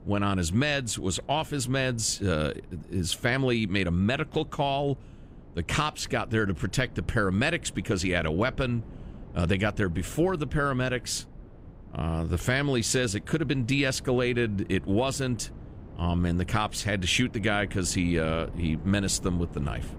Went on his meds, was off his meds. Uh, his family made a medical call the cops got there to protect the paramedics because he had a weapon uh, they got there before the paramedics uh, the family says it could have been de-escalated it wasn't um, and the cops had to shoot the guy because he uh, he menaced them with the knife